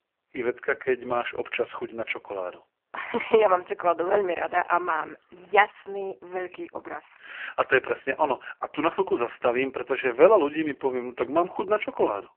Ivetka, keď máš občas chuť na čokoládu. Ja mám čokoládu veľmi rada a mám jasný, veľký obraz. A to je presne ono. A tu na chvíľku zastavím, pretože veľa ľudí mi povie, no tak mám chuť na čokoládu.